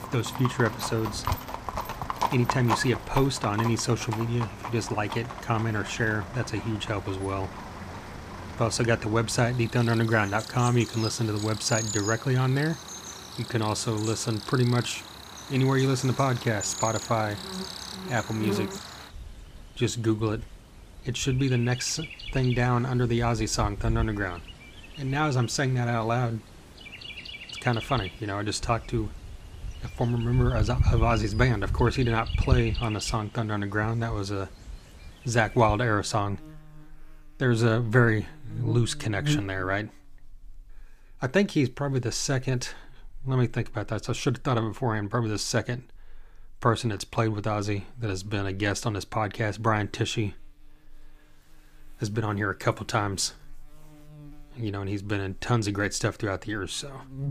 f- those future episodes. Anytime you see a post on any social media, if you just like it, comment, or share, that's a huge help as well. I've also got the website, thethunderunderground.com. You can listen to the website directly on there. You can also listen pretty much anywhere you listen to podcasts, Spotify, Apple Music, just Google it. It should be the next Thing down under the Ozzy song Thunder Underground. And now, as I'm saying that out loud, it's kind of funny. You know, I just talked to a former member of Ozzy's band. Of course, he did not play on the song Thunder Underground. That was a Zach Wilde era song. There's a very loose connection there, right? I think he's probably the second, let me think about that. So I should have thought of it beforehand. Probably the second person that's played with Ozzy that has been a guest on this podcast, Brian Tishy. Has been on here a couple times. You know, and he's been in tons of great stuff throughout the years, so.